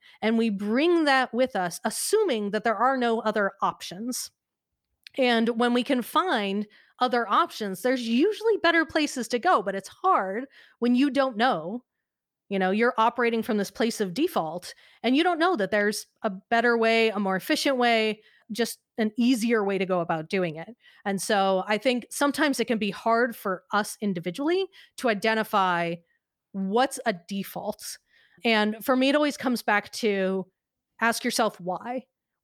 And we bring that with us, assuming that there are no other options. And when we can find other options, there's usually better places to go, but it's hard when you don't know. You know, you're operating from this place of default, and you don't know that there's a better way, a more efficient way, just an easier way to go about doing it. And so I think sometimes it can be hard for us individually to identify what's a default. And for me, it always comes back to ask yourself why.